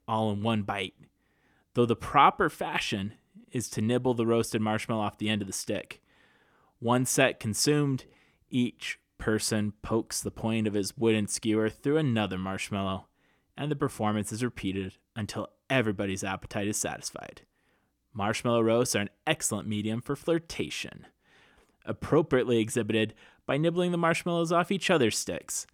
all in one bite. Though the proper fashion is to nibble the roasted marshmallow off the end of the stick. One set consumed, each person pokes the point of his wooden skewer through another marshmallow and the performance is repeated until Everybody's appetite is satisfied. Marshmallow roasts are an excellent medium for flirtation, appropriately exhibited by nibbling the marshmallows off each other's sticks.